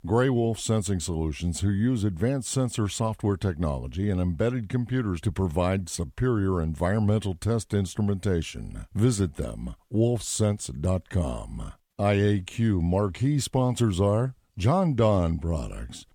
Gray Wolf Sensing Solutions, who use advanced sensor software technology and embedded computers to provide superior environmental test instrumentation. Visit them wolfsense.com. Iaq marquee sponsors are. John Don products,